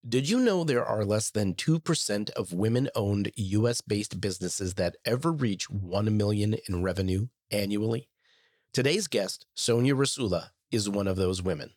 Did you know there are less than 2% of women owned US based businesses that ever reach 1 million in revenue annually? Today's guest, Sonia Rasula, is one of those women.